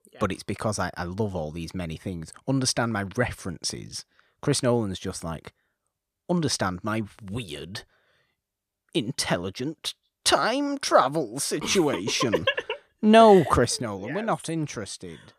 but it's because I, I love all these many things. Understand my references. Chris Nolan's just like, understand my weird intelligent time travel situation. no, Chris Nolan, yes. had... no, Chris Nolan, we're not interested.